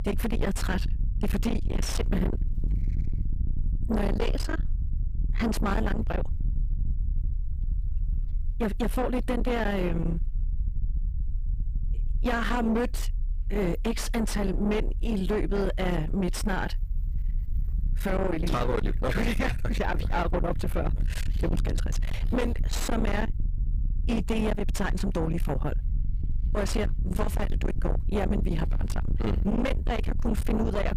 Det er ikke, fordi jeg er træt. Det er, fordi jeg simpelthen... Når jeg læser hans meget lange brev, jeg, jeg får lidt den der... Øh, jeg har mødt eksantal øh, x antal mænd i løbet af mit snart 40 år i livet år i liv. Okay. Okay. Jeg ja, har rundt op til 40. Det er måske 60. Men som er i det, jeg vil betegne som dårlige forhold. Og jeg siger, hvorfor er det du ikke går? Jamen vi har børn sammen. Men mm. der ikke har kunnet finde ud af